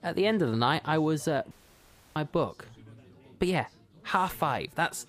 At the end of the night I was uh, my book. But yeah, half five. That's